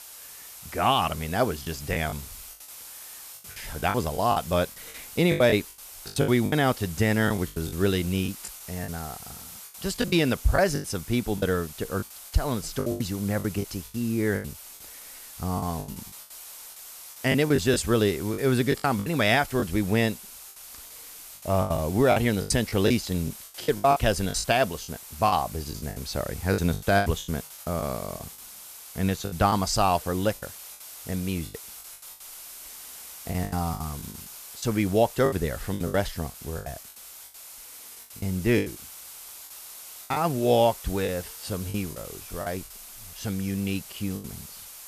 god i mean that was just damn that was a lot but anyway so we went out to dinner which was really neat and uh just to be in the presence of people that are are telling stories you'll never get to hear and um, and it was just really it was a good time but anyway afterwards we went uh, we're out here in the Central East and Kid Rock has an establishment Bob is his name sorry has an establishment uh, and it's a domicile for liquor and music. and um, so we walked over there from the restaurant we're at and dude. I've walked with some heroes, right? Some unique humans.